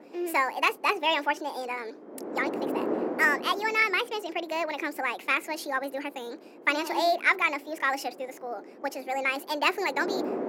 Mm -hmm. So that's that's very unfortunate, and um, y'all need to fix that. Um, at UNI, my experience has been pretty good when it comes to like fast food. She always do her thing. Financial yeah. aid, I've gotten a few scholarships through the school, which is really nice. And definitely like don't be